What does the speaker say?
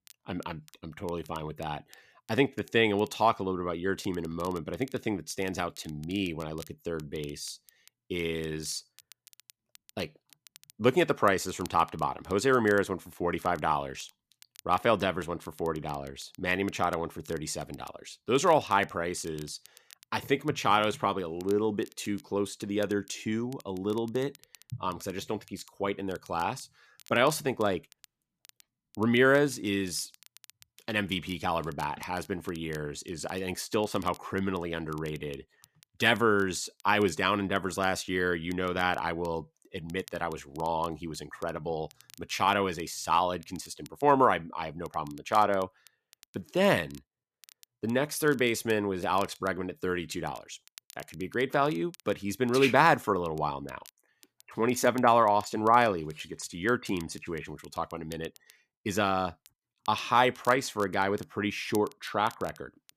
I'm I'm I'm totally fine with that. I think the thing, and we'll talk a little bit about your team in a moment, but I think the thing that stands out to me when I look at third base is like looking at the prices from top to bottom. Jose Ramirez went for forty five dollars. Rafael Devers went for $40. Manny Machado went for $37. Those are all high prices. I think Machado is probably a little bit too close to the other two, a little bit, because um, I just don't think he's quite in their class. But I also think like Ramirez is an MVP caliber bat, has been for years, is I think still somehow criminally underrated. Devers, I was down in Devers last year. You know that. I will admit that i was wrong. he was incredible. machado is a solid, consistent performer. I, I have no problem with machado. but then the next third baseman was alex bregman at $32. that could be a great value, but he's been really bad for a little while now. $27 austin riley, which gets to your team situation, which we'll talk about in a minute, is a, a high price for a guy with a pretty short track record.